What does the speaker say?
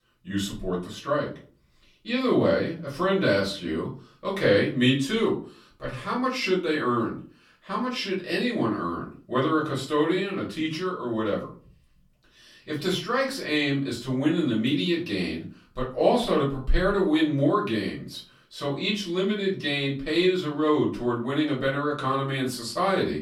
You support the strike. Either way, a friend asks you, OK, me too. But how much should they earn? How much should anyone earn, whether a custodian, a teacher, or whatever? If the strike's aim is to win an immediate gain, but also to prepare to win more gains, so each limited gain paves a road toward winning a better economy and society.